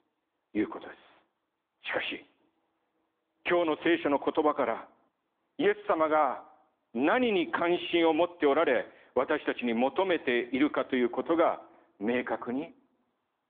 いうことですしかし今日の聖書の言葉からイエス様が何に関心を持っておられ私たちに求めているかということが明確に